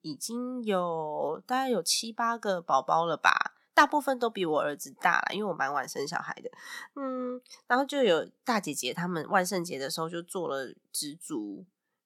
已经有大概有七八个宝宝了吧，大部分都比我儿子大了，因为我蛮晚生小孩的。嗯，然后就有大姐姐，他们万圣节的时候就做了蜘蛛